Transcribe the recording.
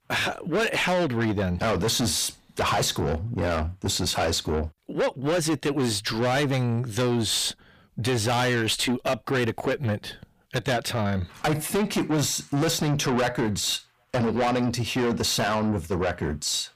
What, how old were you then? Oh, this is the high school. Yeah, this is high school. What was it that was driving those desires to upgrade equipment at that time? I think it was listening to records and wanting to hear the sound of the records